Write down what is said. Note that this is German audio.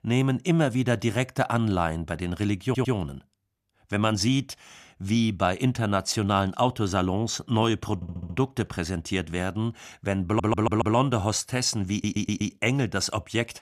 nehmen immer wieder direkte Anleihen bei den Religionen. Wenn man sieht, wie bei internationalen Autosalons neue Produkte präsentiert werden, wenn blonde Hostessen wie Engel das Objekt